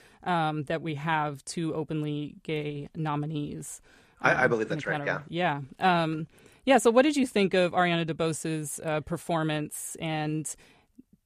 Um, that we have two openly gay nominees. Um, I, I believe that's right, category. yeah. Yeah. Um, yeah. So what did you think of Ariana DeBose's uh, performance and